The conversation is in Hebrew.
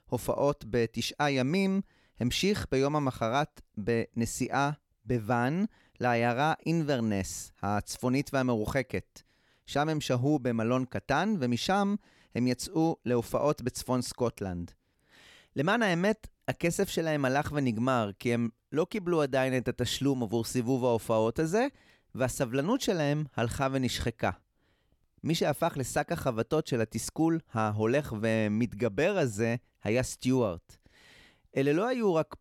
הופעות בתשעה ימים, המשיך ביום המחרת בנסיעה בוואן לעיירה אינברנס, הצפונית והמרוחקת. שם הם שהו במלון קטן, ומשם הם יצאו להופעות בצפון סקוטלנד. למען האמת, הכסף שלהם הלך ונגמר, כי הם לא קיבלו עדיין את התשלום עבור סיבוב ההופעות הזה, והסבלנות שלהם הלכה ונשחקה. מי שהפך לשק החבטות של התסכול ההולך ומתגבר הזה היה סטיוארט. אלה לא היו רק